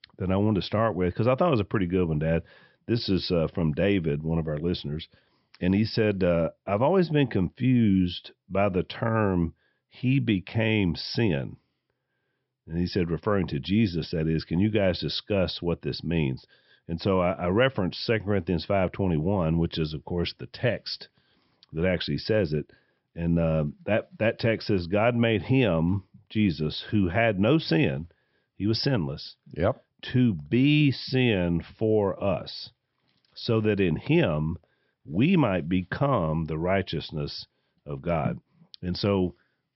that I wanted to start with because I thought it was a pretty good one, Dad. This is uh, from David, one of our listeners, and he said uh, I've always been confused by the term "He became sin," and he said, referring to Jesus, that is, can you guys discuss what this means? And so I, I referenced Second Corinthians five twenty one, which is of course the text that actually says it, and uh, that that text says God made him. Jesus, who had no sin, he was sinless. Yep. to be sin for us, so that in him we might become the righteousness of God. And so,